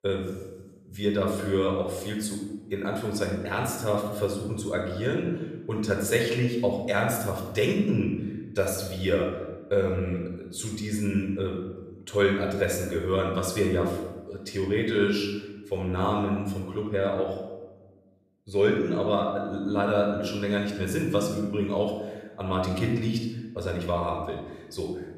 Äh, wir dafür auch viel zu, in Anführungszeichen, ernsthaft versuchen zu agieren und tatsächlich auch ernsthaft denken, dass wir ähm, zu diesen äh, tollen Adressen gehören, was wir ja f- theoretisch vom Namen, vom Club her auch sollten, aber leider schon länger nicht mehr sind, was im Übrigen auch an Martin Kind liegt was er nicht wahrhaben will, so,